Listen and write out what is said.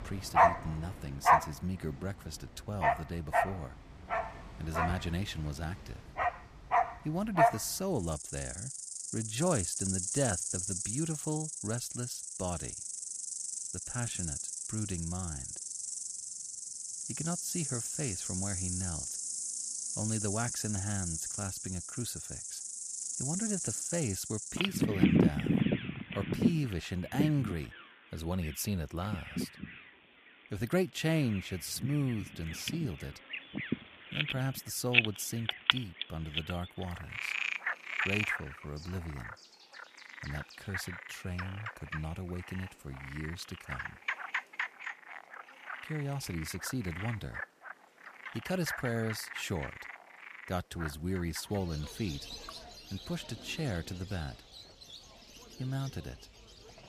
priest had eaten nothing since his meager breakfast at twelve the day before, and his imagination was active. He wondered if the soul up there rejoiced in the death of the beautiful, restless body, the passionate, brooding mind. He could not see her face from where he knelt. Only the waxen hands clasping a crucifix. He wondered if the face were peaceful in death, or peevish and angry as one he had seen at last. If the great change had smoothed and sealed it, then perhaps the soul would sink deep under the dark waters, grateful for oblivion, and that cursed train could not awaken it for years to come. Curiosity succeeded wonder. He cut his prayers short, got to his weary, swollen feet, and pushed a chair to the bed. He mounted it,